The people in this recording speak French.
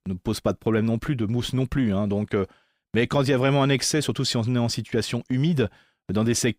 ne pose pas de problème non plus, de mousse non plus. Hein, donc, mais quand il y a vraiment un excès, surtout si on est en situation humide, dans des